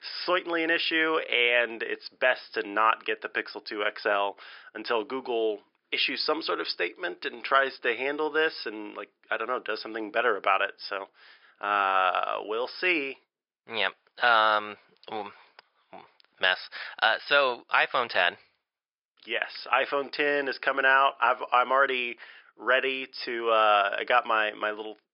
certainly an issue and it's best to not get the pixel 2xl until google issues some sort of statement and tries to handle this and like i don't know does something better about it so uh, we'll see yep yeah. um mess uh, so iphone 10 yes iphone 10 is coming out i've i'm already Ready to? Uh, I got my my little